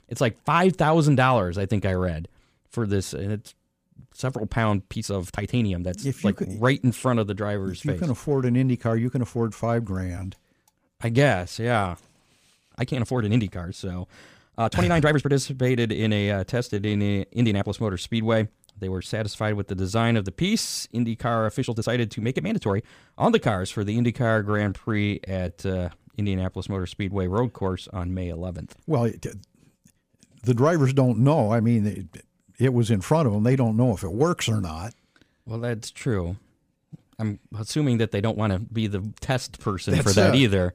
it's like $5000 i think i read for this and it's Several pound piece of titanium that's like could, right in front of the driver's if face. you can afford an Indy car. you can afford five grand. I guess, yeah. I can't afford an Indy car. So, uh, 29 drivers participated in a uh, test at in Indianapolis Motor Speedway. They were satisfied with the design of the piece. IndyCar officials decided to make it mandatory on the cars for the IndyCar Grand Prix at uh, Indianapolis Motor Speedway Road Course on May 11th. Well, it, the drivers don't know. I mean, it, it was in front of them. They don't know if it works or not. Well, that's true. I'm assuming that they don't want to be the test person that's for that a, either.